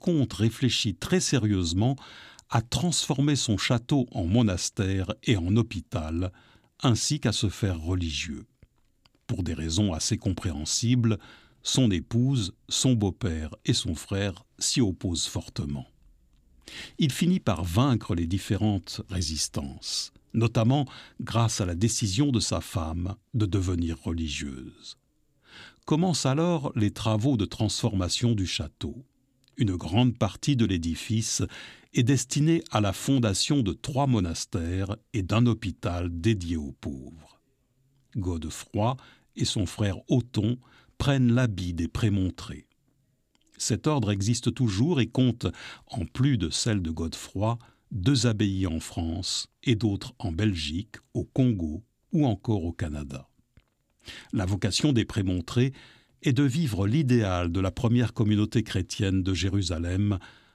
réfléchit très sérieusement à transformer son château en monastère et en hôpital, ainsi qu'à se faire religieux. Pour des raisons assez compréhensibles, son épouse, son beau père et son frère s'y opposent fortement. Il finit par vaincre les différentes résistances notamment grâce à la décision de sa femme de devenir religieuse. Commencent alors les travaux de transformation du château. Une grande partie de l'édifice est destinée à la fondation de trois monastères et d'un hôpital dédié aux pauvres. Godefroy et son frère Othon prennent l'habit des Prémontrés. Cet ordre existe toujours et compte, en plus de celle de Godefroy, deux abbayes en France et d'autres en Belgique, au Congo ou encore au Canada. La vocation des prémontrés est de vivre l'idéal de la première communauté chrétienne de Jérusalem,